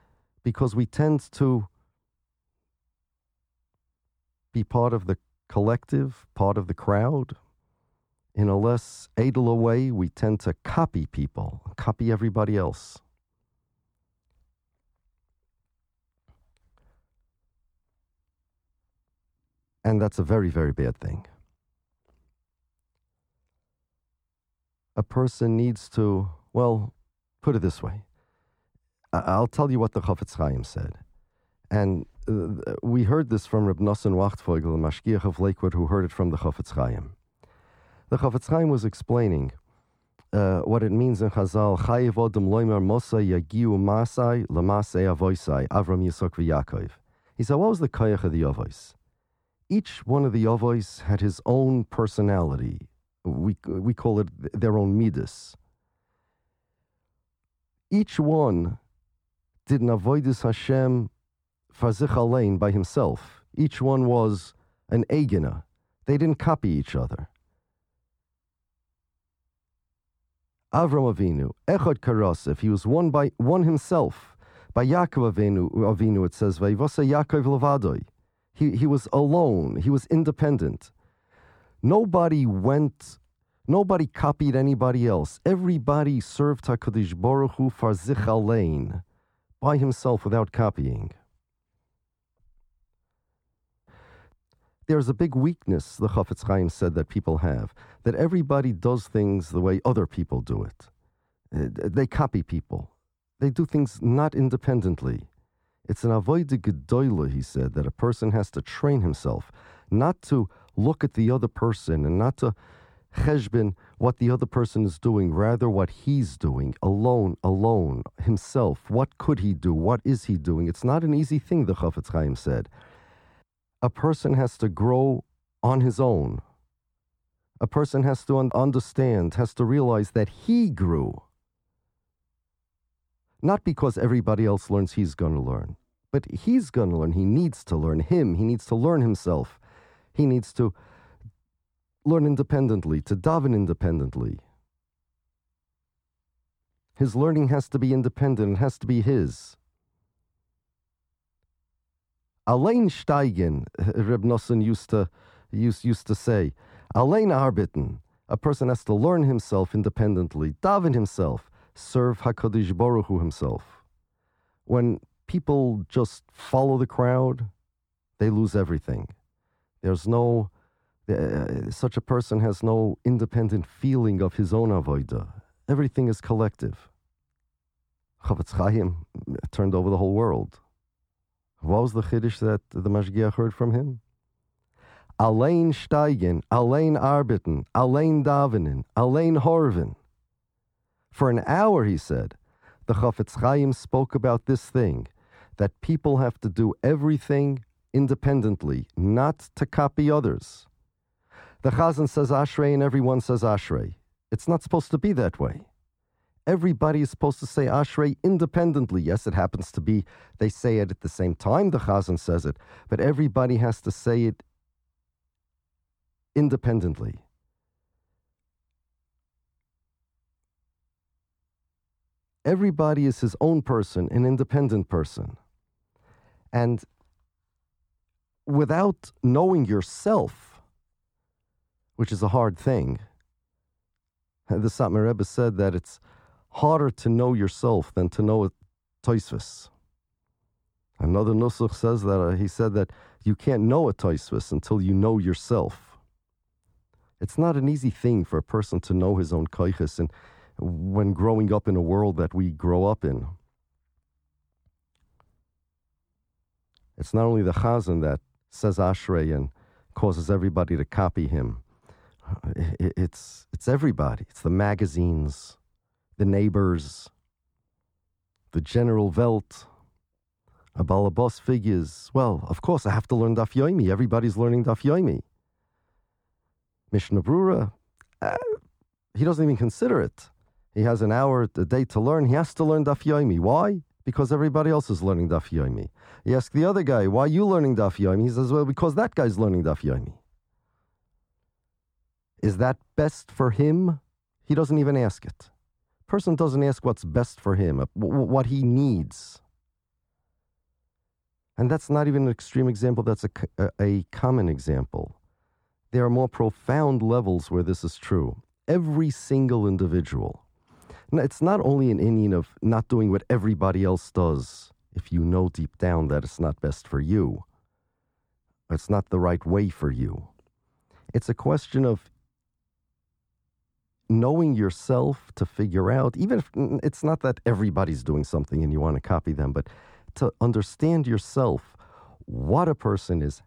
because we tend to be part of the collective, part of the crowd. In a less idle way, we tend to copy people, copy everybody else. And that's a very, very bad thing. A person needs to, well, put it this way. I'll tell you what the Chafetz Chaim said. And we heard this from Rab Noson Wachtfolgel, the Mashgiach of Lakewood, who heard it from the Chafetz Chaim. The Chafetz Chaim was explaining uh, what it means in Chazal Chayev loimer mosai yagiu masai, avrom He said, What was the Koyach of the yavois? Each one of the Ovois had his own personality. We, we call it their own Midas. Each one did Navodis Hashem fazich by himself. Each one was an Eginah. They didn't copy each other. Avram Avinu, Echad Karosev, he was one by one himself. By Yaakov Avinu, it says, Vayvosay Yaakov he, he was alone, he was independent. Nobody went, nobody copied anybody else. Everybody served HaKadosh Baruch Hu by himself, without copying. There's a big weakness, the Chafetz Chaim said, that people have. That everybody does things the way other people do it. They copy people. They do things not independently. It's an doila, he said. "That a person has to train himself, not to look at the other person and not to cheshbin what the other person is doing, rather what he's doing alone, alone himself. What could he do? What is he doing? It's not an easy thing," the Chafetz Chaim said. "A person has to grow on his own. A person has to understand, has to realize that he grew." Not because everybody else learns, he's going to learn. But he's going to learn, he needs to learn him, he needs to learn himself. He needs to learn independently, to daven independently. His learning has to be independent, it has to be his. Allein steigen, Reb Noson used to, used, used to say, allein arbeiten. A person has to learn himself independently, dive himself, serve Hakadosh Baruch Hu himself. When people just follow the crowd, they lose everything. There's no uh, such a person has no independent feeling of his own avoda. Everything is collective. Chavetz Chaim turned over the whole world. What was the chiddush that the mashgiach heard from him? Alain Steigen, Alain Arbiten, Alain Davenin, Alain Horvin. For an hour, he said, the Chafetz Chaim spoke about this thing, that people have to do everything independently, not to copy others. The Chazan says Ashrei, and everyone says Ashrei. It's not supposed to be that way. Everybody is supposed to say Ashrei independently. Yes, it happens to be they say it at the same time. The Chazan says it, but everybody has to say it independently. everybody is his own person, an independent person. and without knowing yourself, which is a hard thing, the satmar rebbe said that it's harder to know yourself than to know a taisvis. another nusach says that, uh, he said that you can't know a taisvis until you know yourself it's not an easy thing for a person to know his own kojus and when growing up in a world that we grow up in it's not only the chazan that says Ashray and causes everybody to copy him it's, it's everybody it's the magazines the neighbors the general velt the boss figures well of course i have to learn dafyoimi. everybody's learning dafyomi uh, he doesn't even consider it he has an hour a day to learn he has to learn dafyomi why because everybody else is learning dafyomi he ask the other guy why are you learning dafyomi he says well because that guy's learning dafyomi is that best for him he doesn't even ask it person doesn't ask what's best for him what he needs and that's not even an extreme example that's a, a, a common example there are more profound levels where this is true every single individual now, it's not only an inion of not doing what everybody else does if you know deep down that it's not best for you it's not the right way for you it's a question of knowing yourself to figure out even if it's not that everybody's doing something and you want to copy them but to understand yourself what a person is